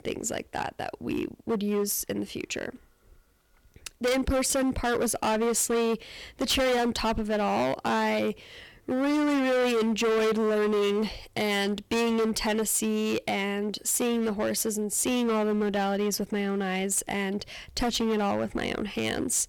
things like that that we would use in the future. The in-person part was obviously the cherry on top of it all. I, really really enjoyed learning and being in Tennessee and seeing the horses and seeing all the modalities with my own eyes and touching it all with my own hands.